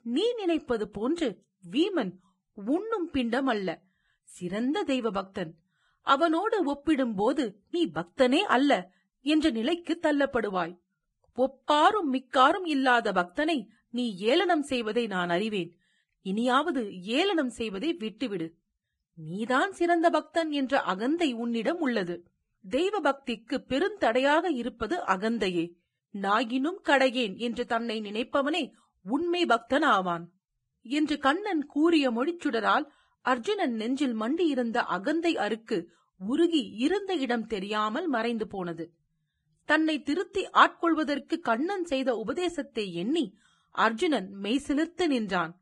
நீ நினைப்பது போன்று வீமன் உண்ணும் பிண்டம் அல்ல சிறந்த தெய்வபக்தன் அவனோடு ஒப்பிடும்போது நீ பக்தனே அல்ல என்ற நிலைக்கு தள்ளப்படுவாய் ஒப்பாரும் மிக்காரும் இல்லாத பக்தனை நீ ஏளனம் செய்வதை நான் அறிவேன் இனியாவது ஏளனம் செய்வதை விட்டுவிடு நீதான் சிறந்த பக்தன் என்ற அகந்தை உன்னிடம் உள்ளது தெய்வபக்திக்கு பெருந்தடையாக இருப்பது அகந்தையே நாயினும் கடையேன் என்று தன்னை நினைப்பவனே உண்மை பக்தன் ஆவான் என்று கண்ணன் கூறிய மொழிச்சுடரால் அர்ஜுனன் நெஞ்சில் மண்டியிருந்த அகந்தை அருக்கு உருகி இருந்த இடம் தெரியாமல் மறைந்து போனது தன்னை திருத்தி ஆட்கொள்வதற்கு கண்ணன் செய்த உபதேசத்தை எண்ணி அர்ஜுனன் மெய்சில்து